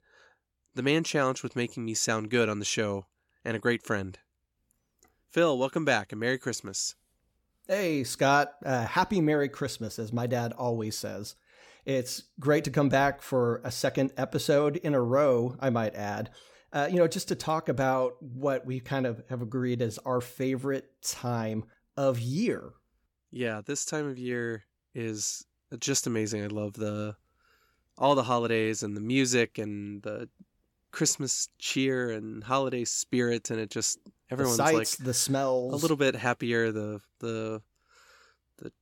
the man challenged with making me sound good on the show, and a great friend. Phil, welcome back, and Merry Christmas hey scott uh, happy merry christmas as my dad always says it's great to come back for a second episode in a row i might add uh, you know just to talk about what we kind of have agreed as our favorite time of year yeah this time of year is just amazing i love the all the holidays and the music and the christmas cheer and holiday spirit and it just Everyone's the sights, like the smells. A little bit happier, the, the, the